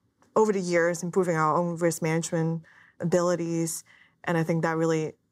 over the years, improving our own risk management abilities. And I think that really